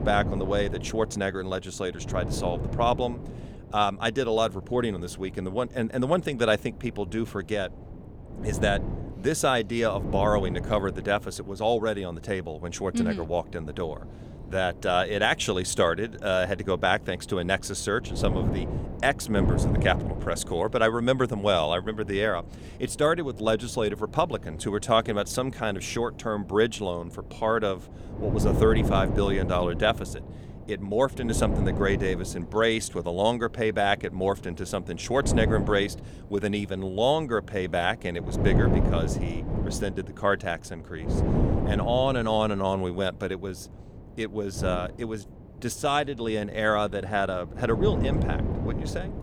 back on the way that Schwarzenegger and legislators tried to solve the problem. Um, I did a lot of reporting on this week, and the one and, and the one thing that I think people do forget is that this idea of borrowing to cover the deficit was already on the table when Schwarzenegger mm-hmm. walked in the door. That uh, it actually started uh, had to go back, thanks to a nexus search and some of the. Ex members of the Capitol Press Corps, but I remember them well. I remember the era. It started with legislative Republicans who were talking about some kind of short-term bridge loan for part of what was a thirty-five billion dollar deficit. It morphed into something that Gray Davis embraced with a longer payback. It morphed into something Schwarzenegger embraced with an even longer payback, and it was bigger because he rescinded the car tax increase. And on and on and on we went. But it was, it was, uh, it was. Decidedly, an era that had a had a real impact, wouldn't you say,